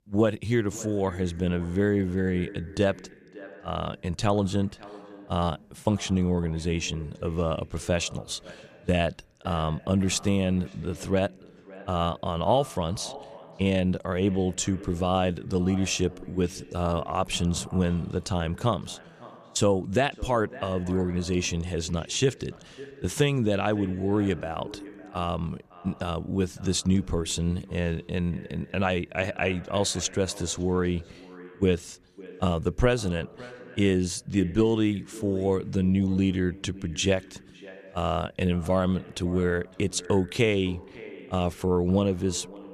what heretofore has been a very, very adept, uh, intelligent, uh, functioning organization of, uh, of professionals that um, understand the threat uh, on all fronts and are able to provide the leadership with uh, options when the time comes. So that part of the organization has not shifted. The thing that I would worry about. Um, uh, with this new person and and and i I, I also stress this worry with uh, the president is the ability for the new leader to project uh, an environment to where it's okay uh, for one of his